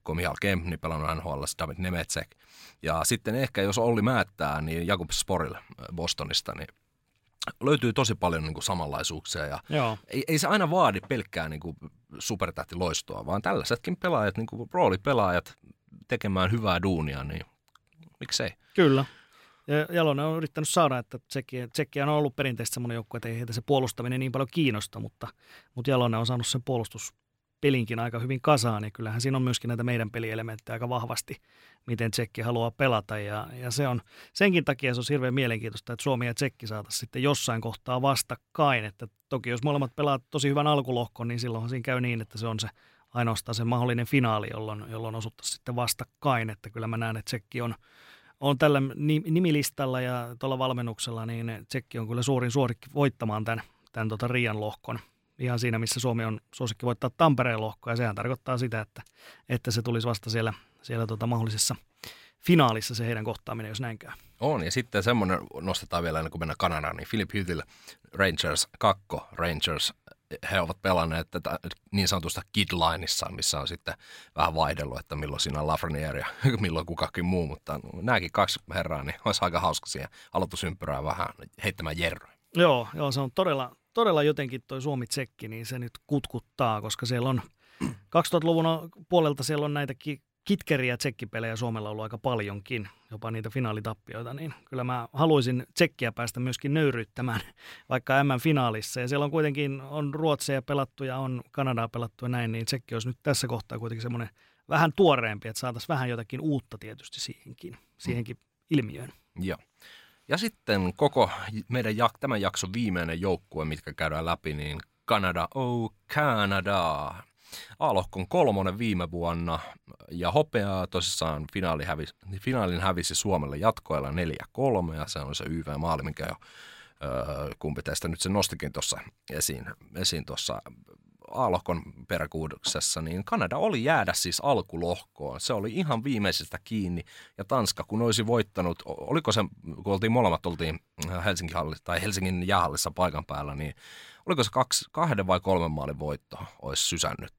Mihal Kemp, niin pelannut NHL, David Nemetsek. Ja sitten ehkä jos Olli määttää, niin Jakub Sporil Bostonista, niin löytyy tosi paljon niin kuin samanlaisuuksia. Ja ei, ei, se aina vaadi pelkkää niin loistoa, vaan tällaisetkin pelaajat, niin roolipelaajat tekemään hyvää duunia, niin miksei. Kyllä. Ja Jalonen on yrittänyt saada, että Tsekkiä, tsekki on ollut perinteisesti semmoinen joukkue, että ei heitä se puolustaminen niin paljon kiinnosta, mutta, mutta Jalonen on saanut sen puolustus aika hyvin kasaan, niin kyllähän siinä on myöskin näitä meidän pelielementtejä aika vahvasti, miten Tsekki haluaa pelata, ja, ja se on, senkin takia se on hirveän mielenkiintoista, että Suomi ja Tsekki saata sitten jossain kohtaa vastakkain, että toki jos molemmat pelaat tosi hyvän alkulohkon, niin silloin siinä käy niin, että se on se ainoastaan se mahdollinen finaali, jolloin, jolloin osuttaisiin sitten vastakkain. Että kyllä mä näen, että Tsekki on, on tällä nimilistalla ja tuolla valmennuksella, niin Tsekki on kyllä suurin suorikki voittamaan tämän, tämän tota Rian lohkon. Ihan siinä, missä Suomi on suosikki voittaa Tampereen lohkoa. Ja sehän tarkoittaa sitä, että, että, se tulisi vasta siellä, siellä tota mahdollisessa finaalissa se heidän kohtaaminen, jos näinkään. On, ja sitten semmoinen nostetaan vielä ennen kuin mennään Kanadaan, niin Philip Hytil, Rangers Kakko Rangers, he ovat pelanneet niin sanotusta kid lineissa, missä on sitten vähän vaihdellut, että milloin siinä on Lafreniere ja milloin kukakin muu, mutta nämäkin kaksi herraa, niin olisi aika hauska siihen aloitusympyrää vähän heittämään jerroin. Joo, joo, se on todella, todella jotenkin tuo Suomi tsekki, niin se nyt kutkuttaa, koska siellä on 2000-luvun puolelta siellä on näitäkin Kitkeriä tsekkipelejä Suomella on ollut aika paljonkin, jopa niitä finaalitappioita, niin kyllä mä haluaisin tsekkiä päästä myöskin nöyryyttämään vaikka M-finaalissa. Ja siellä on kuitenkin on Ruotsia pelattu ja on Kanadaa pelattu ja näin, niin tsekki olisi nyt tässä kohtaa kuitenkin semmoinen vähän tuoreempi, että saataisiin vähän jotakin uutta tietysti siihenkin siihenkin hmm. ilmiöön. Ja. ja sitten koko meidän jak- tämän jakson viimeinen joukkue, mitkä käydään läpi, niin Kanada, oh Kanadaa. Aalokon kolmonen viime vuonna ja hopeaa tosissaan finaali hävisi, finaalin hävisi Suomelle jatkoilla 4-3 ja se on se YV Maali, minkä jo öö, kumpi tästä nyt se nostikin tuossa esiin, esiin tuossa Aalokon peräkuudessa, niin Kanada oli jäädä siis alkulohkoon. Se oli ihan viimeisestä kiinni ja Tanska, kun olisi voittanut, oliko se, kun oltiin molemmat oltiin Helsingin, tai Helsingin jäähallissa paikan päällä, niin oliko se kaksi, kahden vai kolmen maalin voitto olisi sysännyt